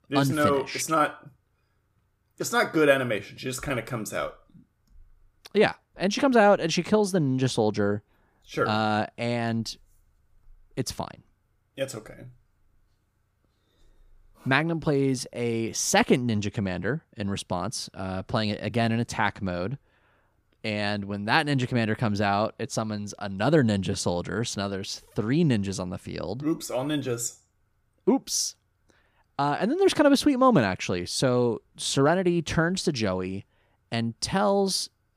unfinished. no it's not it's not good animation she just kind of comes out yeah and she comes out and she kills the ninja soldier sure uh, and it's fine it's okay Magnum plays a second ninja commander in response, uh, playing it again in attack mode. And when that ninja commander comes out, it summons another ninja soldier. So now there's three ninjas on the field. Oops, all ninjas. Oops. Uh, and then there's kind of a sweet moment actually. So Serenity turns to Joey and tells